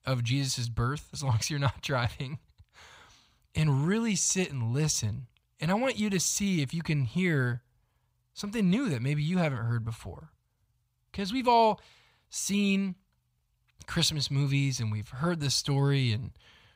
of Jesus' birth as long as you're not driving, and really sit and listen. and I want you to see if you can hear something new that maybe you haven't heard before, because we've all seen Christmas movies and we've heard the story and